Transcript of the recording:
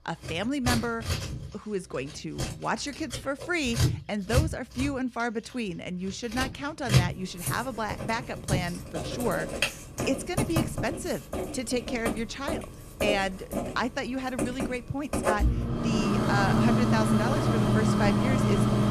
a family member who is going to watch your kids for free. And those are few and far between. And you should not count on that. You should have a backup plan for sure. It's going to be expensive to take care of your child. And I thought you had a really great point, Scott. The uh, hundred thousand dollars for the first five years is